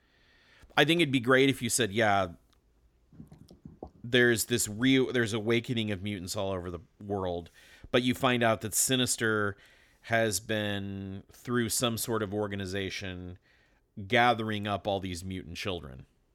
I think it'd be great if you said, yeah there's this real there's awakening of mutants all over the world but you find out that sinister has been through some sort of organization gathering up all these mutant children